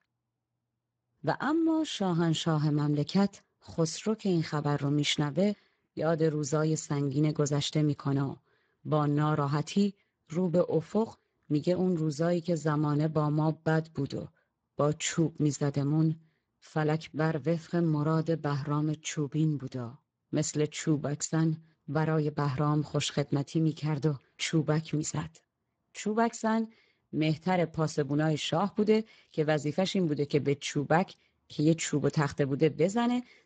و اما شاهنشاه مملکت خسرو که این خبر رو میشنوه یاد روزای سنگین گذشته میکنه با ناراحتی رو به افق میگه اون روزایی که زمانه با ما بد بود و با چوب میزدمون فلک بر وفق مراد بهرام چوبین بودا مثل چوبک زن برای بهرام خوش خدمتی میکرد و چوبک میزد چوبک زن مهتر پاسبونای شاه بوده که وظیفش این بوده که به چوبک که یه چوب تخته بوده بزنه